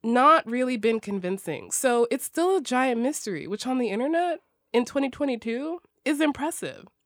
not really been convincing so it's still a giant mystery which on the internet in 2022 is impressive